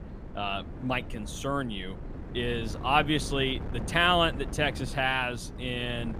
uh, might concern you is obviously the talent that texas has in